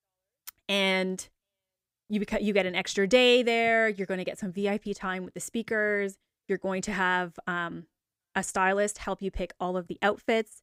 and you get an extra day there. You're going to get some VIP time with the speakers. You're going to have um, a stylist help you pick all of the outfits.